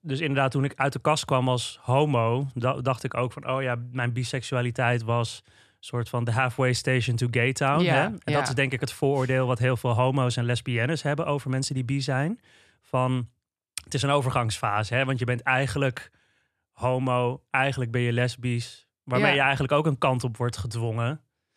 dus inderdaad, toen ik uit de kast kwam als homo, dacht ik ook van, oh ja, mijn bisexualiteit was... Een soort van de halfway station to gay town. Yeah, hè? En yeah. dat is denk ik het vooroordeel wat heel veel homo's en lesbiennes hebben over mensen die bi zijn. Van, het is een overgangsfase. Hè? Want je bent eigenlijk homo, eigenlijk ben je lesbisch. Waarmee yeah. je eigenlijk ook een kant op wordt gedwongen.